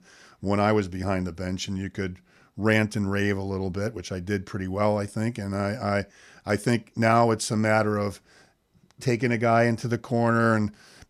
when I was behind the bench and you could rant and rave a little bit, which I did pretty well, I think. And I I, I think now it's a matter of taking a guy into the corner and